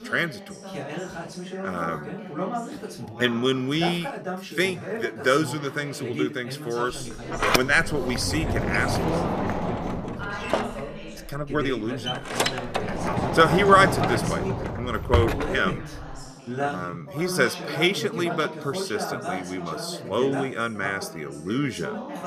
transitory, um, and when we think that those are the things that will do things for us, when that's what we seek and ask for, it's kind of where the illusion is. So he writes it this way. I'm going to quote him. Um, he says, "Patiently but persistently, we must slowly unmask the illusion